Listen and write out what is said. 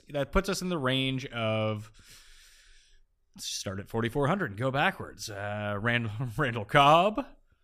That puts us in the range of... Let's start at 4400 and go backwards. Uh, Rand, Randall Cobb,